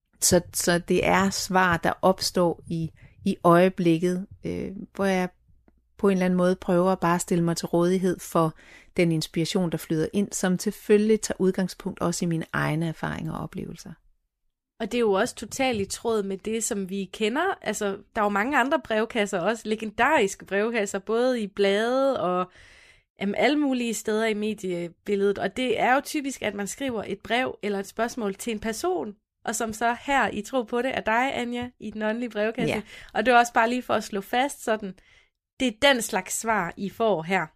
Så, så det er svar, der opstår i i øjeblikket, øh, hvor jeg på en eller anden måde prøver at bare stille mig til rådighed for den inspiration, der flyder ind, som selvfølgelig tager udgangspunkt også i mine egne erfaringer og oplevelser. Og det er jo også totalt i tråd med det, som vi kender. Altså, der er jo mange andre brevkasser, også legendariske brevkasser, både i blade og. Jamen, alle mulige steder i mediebilledet, og det er jo typisk, at man skriver et brev eller et spørgsmål til en person, og som så her, I tror på det, er dig, Anja, i den åndelige brevkasse. Ja. Og det er også bare lige for at slå fast, sådan, det er den slags svar, I får her